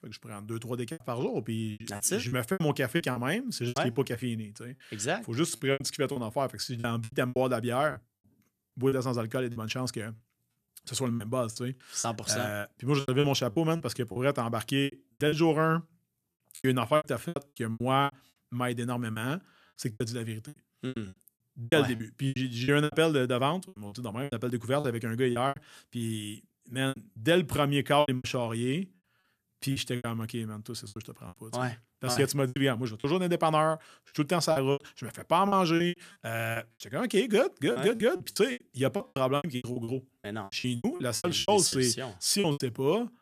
que je prends deux, trois décafs par jour. Puis je me fais mon café quand même. C'est juste ouais. qu'il n'est pas caféiné, tu Faut juste prendre ce qui fait ton affaire. Fait que si j'ai envie de t'aimer boire de la bière, boire de la sans alcool, il y a des bonnes chances que ce soit le même buzz, tu euh, Puis moi, je vais te mets mon chapeau, man, parce que pour vrai, t'es embarqué dès le jour un. Il y a une affaire que t'as faite qui moi m'aide énormément, c'est que as dit la vérité. Mm. Dès ouais. le début. Puis j'ai eu un appel de, de vente. Ils m'ont dit même un appel de découverte avec un gars hier. Puis, man, dès le premier call, il m'a charrié. Puis j'étais comme, OK, man, toi, c'est sûr, je te prends pas. Ouais. Parce ouais. que tu m'as dit, viens, moi, je vais toujours indépendant, Je suis tout le temps sur la route. Je me fais pas à manger. Euh, j'étais comme, OK, good, good, ouais. good, good. Puis tu sais, il y a pas de problème qui est trop gros. Mais non. Chez nous, la seule Mais chose, c'est, c'est si on le sait pas...